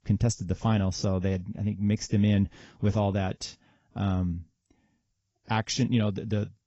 contested the final, so they had I think mixed him in with all that um, action. You know the the,